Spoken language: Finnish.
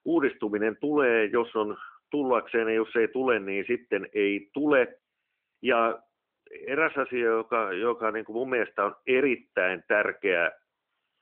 Uudistuminen tulee, jos on tullakseen ja jos ei tule, niin sitten ei tule. Ja eräs asia, joka, joka niin kuin mun mielestä on erittäin tärkeä,